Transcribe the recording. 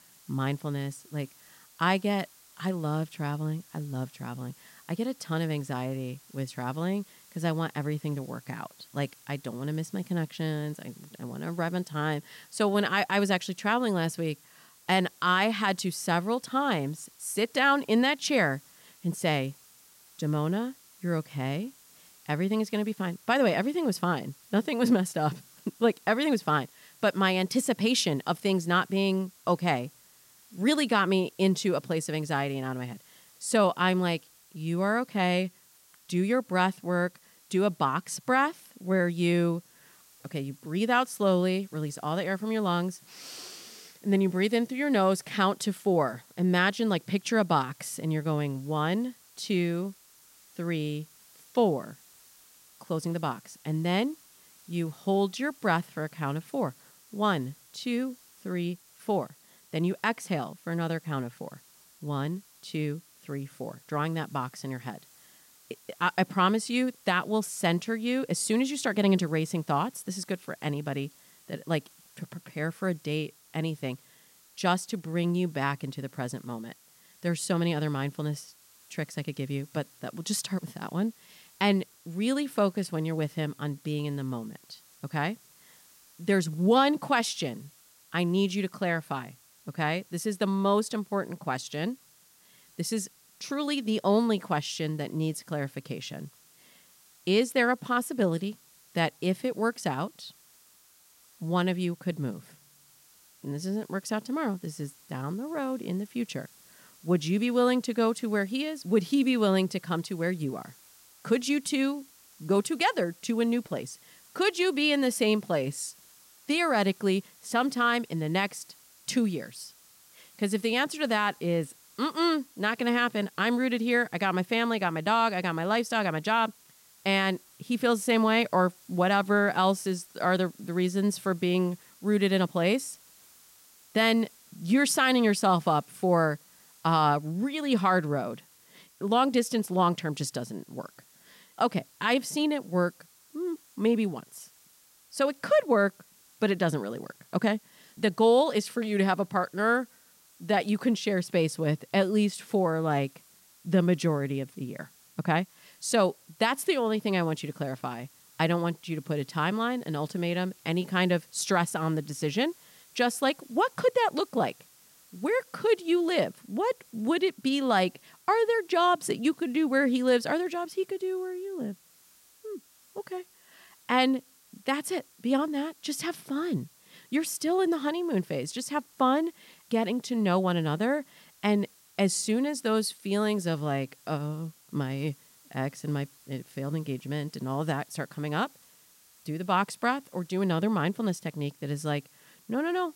mindfulness, like I get. I love traveling. I love traveling. I get a ton of anxiety with traveling because I want everything to work out. Like, I don't want to miss my connections. I, I want to arrive on time. So, when I, I was actually traveling last week and I had to several times sit down in that chair and say, Damona, you're okay. Everything is going to be fine. By the way, everything was fine. Nothing was messed up. like, everything was fine. But my anticipation of things not being okay. Really got me into a place of anxiety and out of my head. So I'm like, you are OK. Do your breath work, do a box breath where you, OK, you breathe out slowly, release all the air from your lungs, and then you breathe in through your nose, count to four. Imagine, like, picture a box, and you're going one, two, three, four, closing the box. And then you hold your breath for a count of four. One, two, three, four. Then you exhale for another count of four. One, two, three, four. Drawing that box in your head. I, I promise you, that will center you as soon as you start getting into racing thoughts. This is good for anybody that like to prepare for a date, anything, just to bring you back into the present moment. There's so many other mindfulness tricks I could give you, but that, we'll just start with that one. And really focus when you're with him on being in the moment. Okay. There's one question I need you to clarify. Okay, this is the most important question. This is truly the only question that needs clarification. Is there a possibility that if it works out, one of you could move? And this isn't works out tomorrow. This is down the road in the future. Would you be willing to go to where he is? Would he be willing to come to where you are? Could you two go together to a new place? Could you be in the same place, theoretically, sometime in the next? two years because if the answer to that is Mm-mm, not going to happen i'm rooted here i got my family got my dog i got my lifestyle I got my job and he feels the same way or whatever else is are the, the reasons for being rooted in a place then you're signing yourself up for a really hard road long distance long term just doesn't work okay i've seen it work hmm, maybe once so it could work but it doesn't really work. Okay. The goal is for you to have a partner that you can share space with at least for like the majority of the year. Okay. So that's the only thing I want you to clarify. I don't want you to put a timeline, an ultimatum, any kind of stress on the decision. Just like, what could that look like? Where could you live? What would it be like? Are there jobs that you could do where he lives? Are there jobs he could do where you live? Hmm. Okay. And that's it. Beyond that, just have fun. You're still in the honeymoon phase. Just have fun getting to know one another. And as soon as those feelings of like, oh, my ex and my failed engagement and all of that start coming up, do the box breath or do another mindfulness technique that is like, no, no, no,